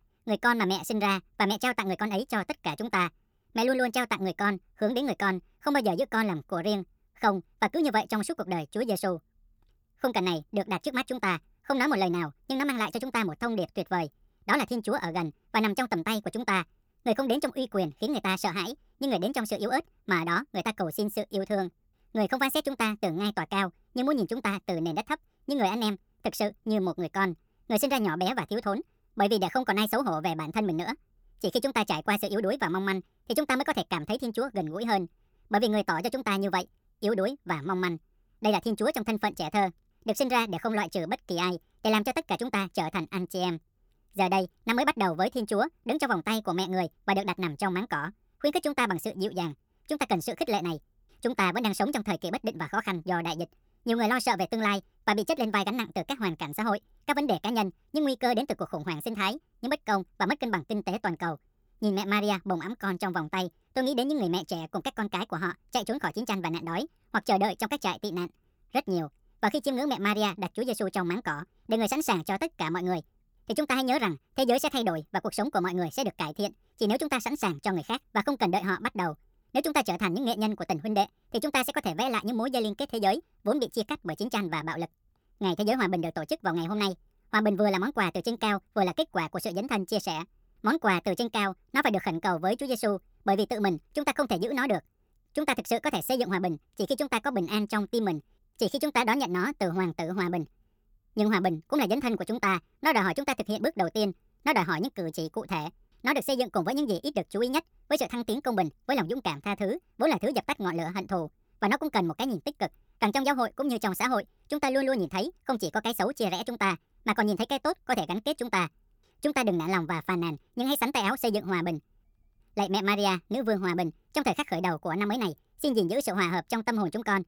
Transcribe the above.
người con mà mẹ sinh ra và mẹ trao tặng người con ấy cho tất cả chúng ta. Mẹ luôn luôn trao tặng người con, hướng đến người con, không bao giờ giữ con làm của riêng, không và cứ như vậy trong suốt cuộc đời Chúa Giêsu. Khung cảnh này được đặt trước mắt chúng ta, không nói một lời nào, nhưng nó mang lại cho chúng ta một thông điệp tuyệt vời. Đó là thiên chúa ở gần và nằm trong tầm tay của chúng ta người không đến trong uy quyền khiến người ta sợ hãi nhưng người đến trong sự yếu ớt mà ở đó người ta cầu xin sự yêu thương người không phán xét chúng ta từ ngai tòa cao nhưng muốn nhìn chúng ta từ nền đất thấp như người anh em thực sự như một người con người sinh ra nhỏ bé và thiếu thốn bởi vì để không còn ai xấu hổ về bản thân mình nữa chỉ khi chúng ta trải qua sự yếu đuối và mong manh thì chúng ta mới có thể cảm thấy thiên chúa gần gũi hơn bởi vì người tỏ cho chúng ta như vậy yếu đuối và mong manh. Đây là thiên chúa trong thân phận trẻ thơ, được sinh ra để không loại trừ bất kỳ ai, để làm cho tất cả chúng ta trở thành anh chị em. Giờ đây, năm mới bắt đầu với thiên chúa đứng trong vòng tay của mẹ người và được đặt nằm trong máng cỏ, khuyến khích chúng ta bằng sự dịu dàng. Chúng ta cần sự khích lệ này. Chúng ta vẫn đang sống trong thời kỳ bất định và khó khăn do đại dịch. Nhiều người lo sợ về tương lai và bị chất lên vai gánh nặng từ các hoàn cảnh xã hội các vấn đề cá nhân, những nguy cơ đến từ cuộc khủng hoảng sinh thái, những bất công và mất cân bằng kinh tế toàn cầu. Nhìn mẹ Maria bồng ấm con trong vòng tay, tôi nghĩ đến những người mẹ trẻ cùng các con cái của họ chạy trốn khỏi chiến tranh và nạn đói, hoặc chờ đợi trong các trại tị nạn. Rất nhiều. Và khi chiêm ngưỡng mẹ Maria đặt Chúa Giêsu trong máng cỏ, để người sẵn sàng cho tất cả mọi người, thì chúng ta hãy nhớ rằng thế giới sẽ thay đổi và cuộc sống của mọi người sẽ được cải thiện chỉ nếu chúng ta sẵn sàng cho người khác và không cần đợi họ bắt đầu. Nếu chúng ta trở thành những nghệ nhân của tình huynh đệ, thì chúng ta sẽ có thể vẽ lại những mối dây liên kết thế giới vốn bị chia cắt bởi chiến tranh và bạo lực. Ngày Thế giới Hòa Bình được tổ chức vào ngày hôm nay. Hòa Bình vừa là món quà từ trên cao, vừa là kết quả của sự dấn thân chia sẻ. Món quà từ trên cao, nó phải được khẩn cầu với Chúa Giêsu bởi vì tự mình, chúng ta không thể giữ nó được. Chúng ta thực sự có thể xây dựng hòa bình chỉ khi chúng ta có bình an trong tim mình chỉ khi chúng ta đón nhận nó từ hoàng tử hòa bình nhưng hòa bình cũng là dấn thân của chúng ta nó đòi hỏi chúng ta thực hiện bước đầu tiên nó đòi hỏi những cử chỉ cụ thể nó được xây dựng cùng với những gì ít được chú ý nhất với sự thăng tiến công bình với lòng dũng cảm tha thứ vốn là thứ dập tắt ngọn lửa hận thù và nó cũng cần một cái nhìn tích cực rằng trong giáo hội cũng như trong xã hội chúng ta luôn luôn nhìn thấy không chỉ có cái xấu chia rẽ chúng ta mà còn nhìn thấy cái tốt có thể gắn kết chúng ta chúng ta đừng nản lòng và phàn nàn nhưng hãy sắn tay áo xây dựng hòa bình lạy mẹ Maria nữ vương hòa bình trong thời khắc khởi đầu của năm mới này xin gìn giữ sự hòa hợp trong tâm hồn chúng con